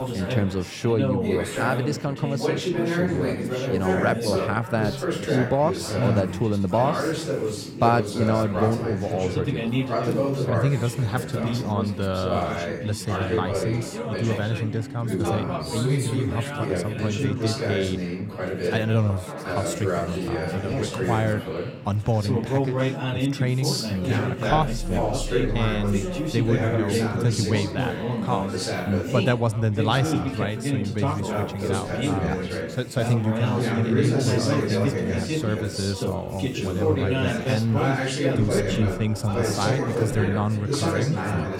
in terms of sure you will have a discount conversation sure yeah. your you know rep will have that toolbox or mm. that tool in the box but you know it won't overall hurt your business and i think it doesn't have to be on the let's say the license you do a vanishing discount because i, I even believe hubspot at some point they did a i don't know if, how strict they were about it but a required onboarding package with training that mm. came at a cost yeah. and they would you know potentially waive that Cost, mm. but that wasn't then the license, right? So you're basically switching it out. Um, yeah. So, so I think you can you can enable with other things if you have services or, or whatever, right? You can do do things on the side because they're non recurring. Mm.